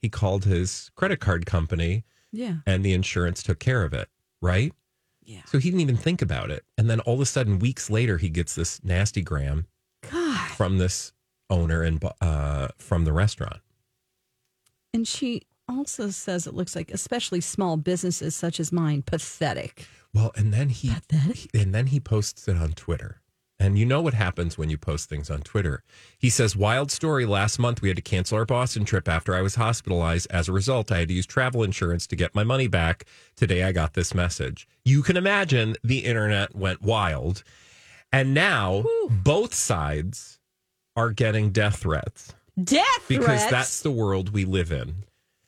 He called his credit card company, yeah, and the insurance took care of it, right? Yeah. So he didn't even think about it, and then all of a sudden, weeks later, he gets this nasty gram God. from this owner and uh, from the restaurant, and she. Also says it looks like especially small businesses such as mine, pathetic. Well, and then he, pathetic? he and then he posts it on Twitter. And you know what happens when you post things on Twitter. He says, Wild story, last month we had to cancel our Boston trip after I was hospitalized. As a result, I had to use travel insurance to get my money back today. I got this message. You can imagine the internet went wild. And now Ooh. both sides are getting death threats. Death because threats? that's the world we live in.